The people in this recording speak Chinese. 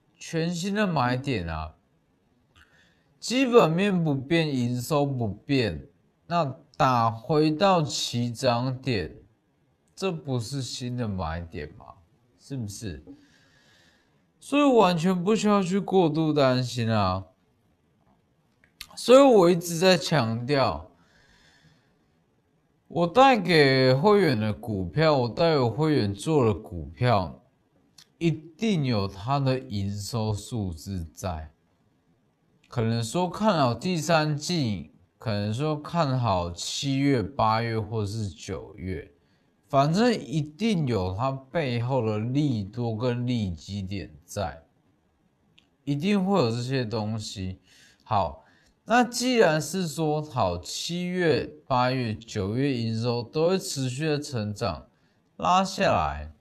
全新的买点啊。基本面不变，营收不变，那打回到起涨点，这不是新的买点吗？是不是？所以完全不需要去过度担心啊。所以我一直在强调。我带给会员的股票，我带给会员做的股票，一定有它的营收数字在。可能说看好第三季，可能说看好七月、八月或是九月，反正一定有它背后的利多跟利基点在，一定会有这些东西。好，那既然是说好七月、八月、九月营收都会持续的成长，拉下来